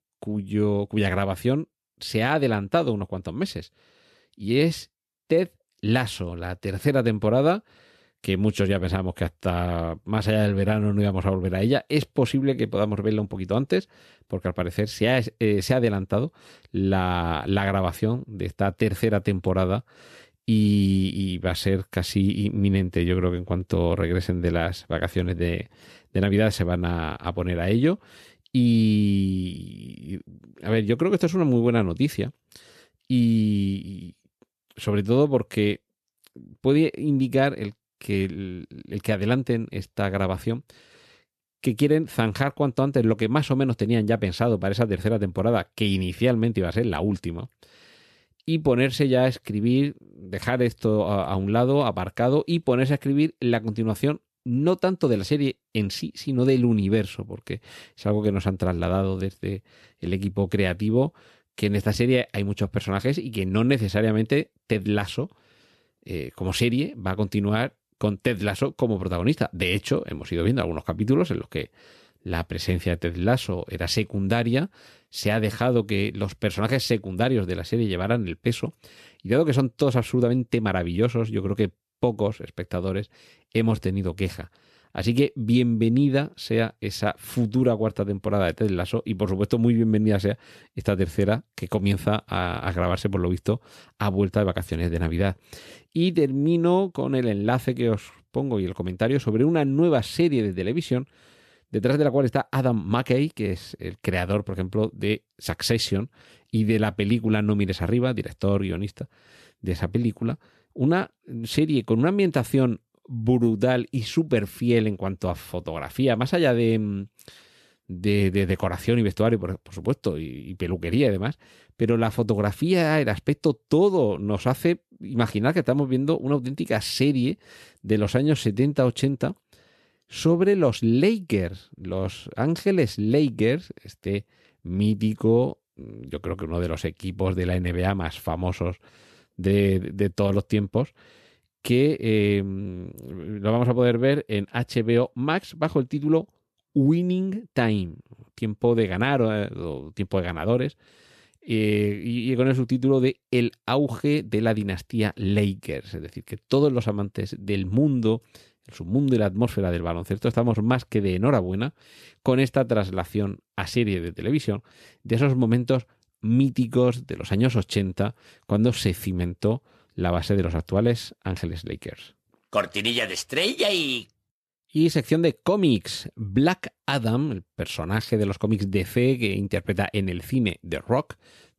cuyo cuya grabación se ha adelantado unos cuantos meses y es Ted Lasso, la tercera temporada que muchos ya pensábamos que hasta más allá del verano no íbamos a volver a ella, es posible que podamos verla un poquito antes porque al parecer se ha, eh, se ha adelantado la la grabación de esta tercera temporada. Y va a ser casi inminente. Yo creo que en cuanto regresen de las vacaciones de, de Navidad se van a, a poner a ello. Y. A ver, yo creo que esto es una muy buena noticia. Y sobre todo porque puede indicar el que el que adelanten esta grabación. que quieren zanjar cuanto antes lo que más o menos tenían ya pensado. Para esa tercera temporada. que inicialmente iba a ser la última. Y ponerse ya a escribir, dejar esto a, a un lado, aparcado, y ponerse a escribir la continuación, no tanto de la serie en sí, sino del universo, porque es algo que nos han trasladado desde el equipo creativo, que en esta serie hay muchos personajes y que no necesariamente Ted Lasso, eh, como serie, va a continuar con Ted Lasso como protagonista. De hecho, hemos ido viendo algunos capítulos en los que... La presencia de Ted Lasso era secundaria, se ha dejado que los personajes secundarios de la serie llevaran el peso, y dado que son todos absolutamente maravillosos, yo creo que pocos espectadores hemos tenido queja. Así que bienvenida sea esa futura cuarta temporada de Ted Lasso y por supuesto muy bienvenida sea esta tercera que comienza a, a grabarse por lo visto a vuelta de vacaciones de Navidad. Y termino con el enlace que os pongo y el comentario sobre una nueva serie de televisión. Detrás de la cual está Adam Mackay, que es el creador, por ejemplo, de Succession y de la película No Mires Arriba, director y guionista de esa película. Una serie con una ambientación brutal y súper fiel en cuanto a fotografía, más allá de, de, de decoración y vestuario, por, por supuesto, y, y peluquería y demás. Pero la fotografía, el aspecto, todo nos hace imaginar que estamos viendo una auténtica serie de los años 70, 80 sobre los Lakers, los ángeles Lakers, este mítico, yo creo que uno de los equipos de la NBA más famosos de, de todos los tiempos, que eh, lo vamos a poder ver en HBO Max bajo el título Winning Time, tiempo de ganar o, o tiempo de ganadores, eh, y con el subtítulo de El auge de la dinastía Lakers, es decir, que todos los amantes del mundo en su mundo y la atmósfera del baloncesto, estamos más que de enhorabuena con esta traslación a serie de televisión de esos momentos míticos de los años 80 cuando se cimentó la base de los actuales Ángeles Lakers. Cortinilla de estrella y. Y sección de cómics. Black Adam, el personaje de los cómics de fe que interpreta en el cine de rock